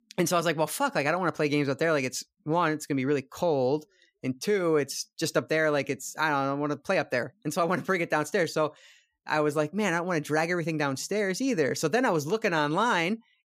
and so i was like well fuck like i don't want to play games up there like it's one it's gonna be really cold and two it's just up there like it's i don't want to play up there and so i want to bring it downstairs so i was like man i don't want to drag everything downstairs either so then i was looking online